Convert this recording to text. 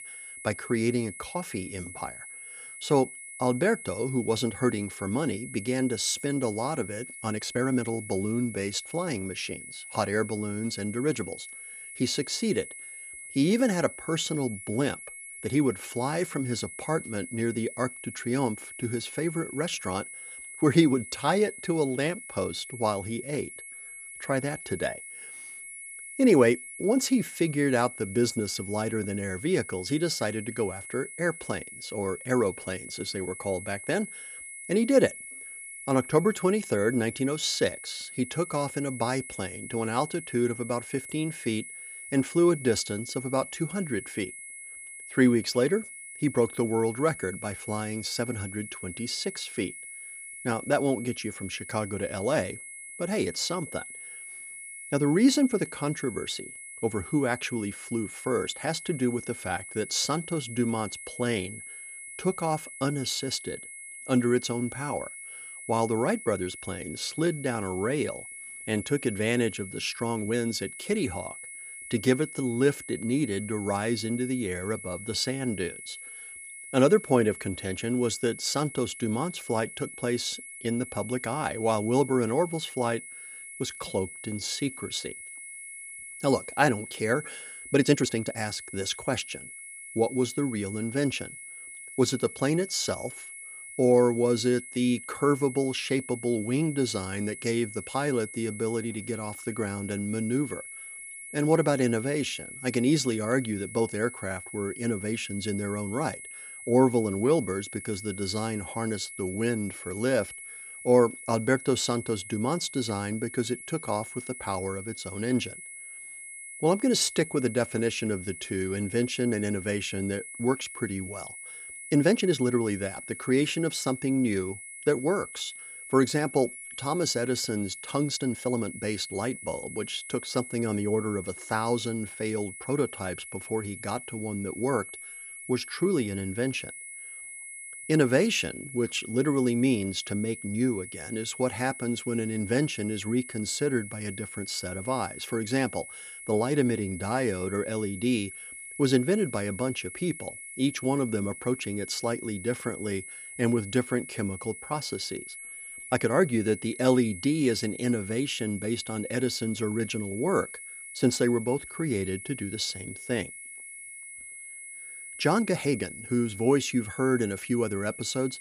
by creating a coffee empire so Alberto, who wasn't hurting for money, began to spend a lot of it on experimental balloon based flying machines, hot air balloons, and dirigibles. He succeeded. He even had a personal blimp that he would fly from his apartment near the Arc de Triomphe to his favorite restaurant where he would tie it to a lamppost while he ate. Try that today. Anyway, once he figured out the business of lighter-than-air vehicles, he decided to go after airplanes, or aeroplanes as they were called back then, and he did it. On October 23, 1906, he took off in a biplane to an altitude of about 15 feet and flew a distance of about 200 feet. Three weeks later, he broke the world record by flying 726 feet. Now, that won't get you from Chicago to LA, but hey, it's something. Now, the reason for the controversy over who actually flew first has to do with the fact that Santos Dumont's plane took off unassisted under its own power, while the Wright brothers' plane slid down a rail and took advantage of the strong winds at Kitty Hawk to give it the lift it needed to rise into the air above the sand dunes. Another point of contention was that Santos Dumont's flight took place in the public eye, while Wilbur and Orville's flight was cloaked in secrecy. Now look, I don't care, but it's interesting to ask this question. What was the real invention? Was it the plane itself or was it the curvable, shapeable wing design that gave the pilot the ability to get off the ground and maneuver? And what about innovation? I can easily argue that both aircraft were innovations in their own right. Orville and Wilbur's because the design harnessed the wind for lift or alberto santos dumont's design because it took off with the power of its own engine well i'm going to stick with the definition of the two invention and innovation that works pretty well invention is literally that the creation of something new that works for example thomas edison's tungsten filament based light bulb which took something on the order of a thousand failed prototypes before he got to one that worked was truly an invention Innovation, which literally means to make new again, is what happens when an invention is reconsidered by a different set of eyes. For example, the light-emitting diode, or LED, was invented by a bunch of people, each one of them approaching it slightly differently and with different chemical processes. I could argue that the LED is an innovation based on Edison's original work, since they were both created to do the same thing. John Gahagan, whose voice you've heard in a few other episodes,